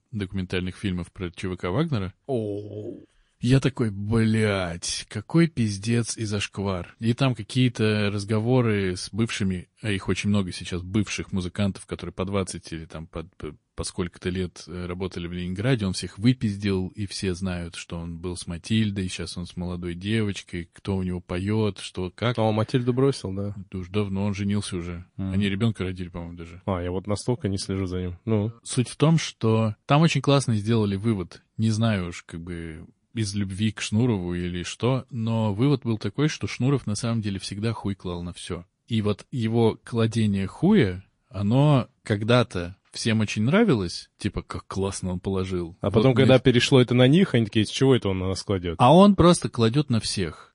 документальных фильмов про ЧВК Вагнера, О-о-о-о-о. я такой, блядь, какой пиздец и зашквар. И там какие-то разговоры с бывшими, а их очень много сейчас, бывших музыкантов, которые по 20 или там под Поскольку-то лет работали в Ленинграде, он всех выпиздил, и все знают, что он был с Матильдой, сейчас он с молодой девочкой, кто у него поет, что как А Матильду бросил, да? Это уж давно он женился уже. Mm. Они ребенка родили, по-моему, даже. А, я вот настолько не слежу за ним. Ну. Суть в том, что там очень классно сделали вывод. Не знаю уж, как бы, из любви к Шнурову или что, но вывод был такой, что Шнуров на самом деле всегда хуй клал на все. И вот его кладение хуя, оно когда-то. Всем очень нравилось, типа как классно он положил. А вот потом, мы... когда перешло это на них, они такие: из чего это он на нас кладет? А он просто кладет на всех.